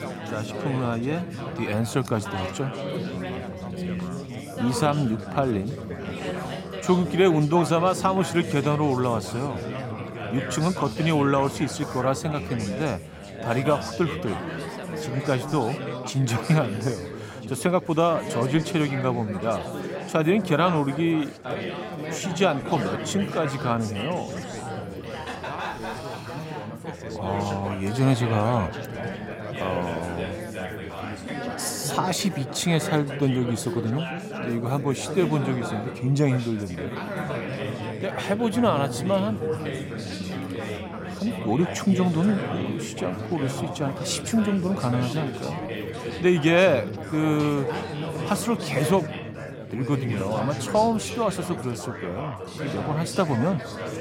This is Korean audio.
자시쿠 마이의 The Answer까지 들었죠 2368님 초급길에 운동 삼아 사무실을 계단으로 올라왔어요 6층은 거뜬히 올라올 수 있을 거라 생각했는데 다리가 후들후들 지금까지도 진정이 안 돼요. 저 생각보다 저질 체력인가 봅니다. 차들은계란 오르기 쉬지 않고 몇 층까지 가능해요. 아 어, 예전에 제가 어 42층에 살던 적이 있었거든요. 근데 이거 한번 시도해 본 적이 있었는데 굉장히 힘들던데요. 해보지는 않았지만 한한 5, 6층 정도는 쉬지 않고 오를 수 있지 않을까 1 0층 정도는 가능하지 않을까요 근데 이게 그하수로 계속 들거든요 아마 처음 시도하셔서 그랬을 거예요 이게 몇번 하시다 보면